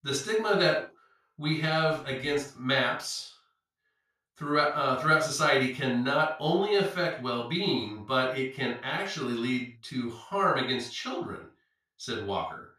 the stigma that we have against maps. Throughout, uh, throughout society can not only affect well-being but it can actually lead to harm against children said walker